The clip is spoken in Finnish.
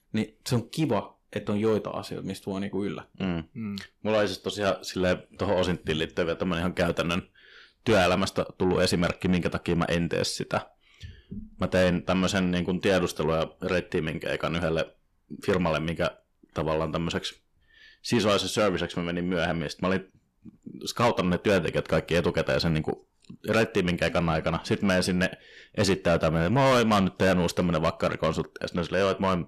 niin Se on kiva, että on joita asioita, mistä voi niinku yllä. Mm. Mm. Mulla oli siis tosiaan tuohon osinttiin liittyviä ihan käytännön työelämästä tullut esimerkki, minkä takia mä en tee sitä. Mä tein tämmöisen niin kuin tiedustelu- ja reittiimin keikan yhdelle firmalle, minkä tavallaan tämmöiseksi sisoisen serviceksi mä menin myöhemmin. Sitten mä olin scoutannut ne työntekijät kaikki etukäteen sen niin kun reittiimin keikan aikana. Sitten mä en sinne esittää että moi, mä oon nyt tehnyt uusi tämmöinen vakkarikonsultti. Ja sitten mä sanoin, että moi,